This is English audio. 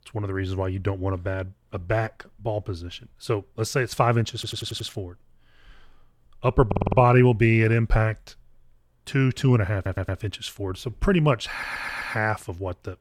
it's one of the reasons why you don't want a bad a back ball position so let's say it's five inches forward upper body will be at impact two two and a half inches forward so pretty much half of what the